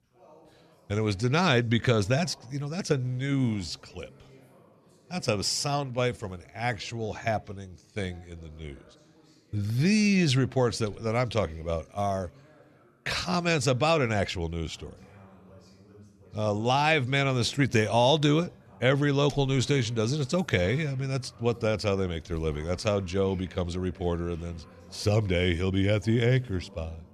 and it was denied because that's you know that's a news clip that's a soundbite from an actual happening thing in the news these reports that, that i'm talking about are comments about an actual news story uh, live, man on the street. They all do it. Every local news station does it. It's okay. I mean, that's what, That's how they make their living. That's how Joe becomes a reporter, and then someday he'll be at the anchor spot.